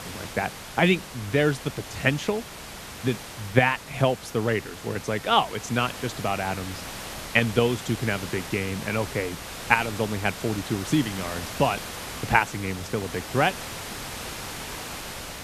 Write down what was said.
like that. I think there's the potential that that helps the Raiders, where it's like, oh, it's not just about Adams, and those two can have a big game. And okay, Adams only had 42 receiving yards, but the passing game was still a big threat. Uh,